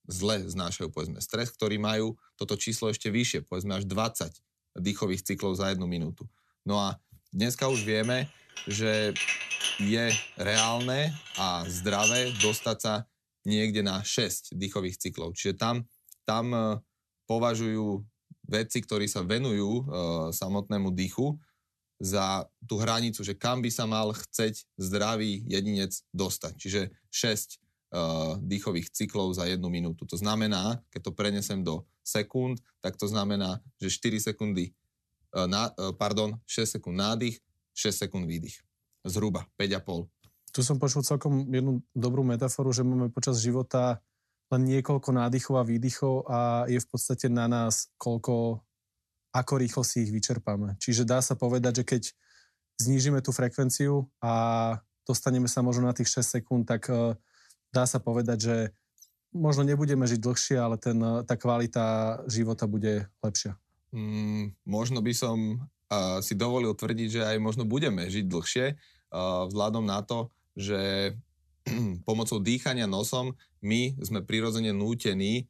zle znášajú, povedzme, stres, ktorí majú toto číslo ešte vyššie, povedzme, až 20 dýchových cyklov za jednu minútu. No a dneska už vieme, že je reálne a zdravé dostať sa niekde na 6 dýchových cyklov. Čiže tam, tam považujú veci, ktorí sa venujú e, samotnému dýchu za tú hranicu, že kam by sa mal chceť zdravý jedinec dostať. Čiže 6 dýchových cyklov za jednu minútu. To znamená, keď to prenesem do sekúnd, tak to znamená, že 4 sekundy, na, pardon, 6 sekund nádych, 6 sekund výdych. Zhruba 5,5. Tu som počul celkom jednu dobrú metaforu, že máme počas života len niekoľko nádychov a výdychov a je v podstate na nás koľko ako rýchlo si ich vyčerpáme. Čiže dá sa povedať, že keď znížime tú frekvenciu a dostaneme sa možno na tých 6 sekúnd, tak Dá sa povedať, že možno nebudeme žiť dlhšie, ale ten, tá kvalita života bude lepšia. Mm, možno by som uh, si dovolil tvrdiť, že aj možno budeme žiť dlhšie, uh, vzhľadom na to, že uh, pomocou dýchania nosom my sme prirodzene nútení